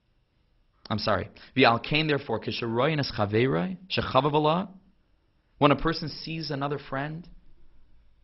The Al-Kain, therefore, when a person sees another friend,